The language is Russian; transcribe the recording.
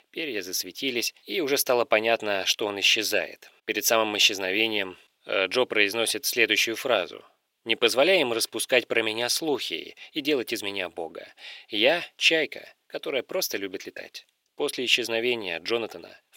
перья засветились, и уже стало понятно, что он исчезает. Перед самым исчезновением Джо произносит следующую фразу. «Не позволяй им распускать про меня слухи и делать из меня Бога. Я — чайка, которая просто любит летать». После исчезновения Джонатана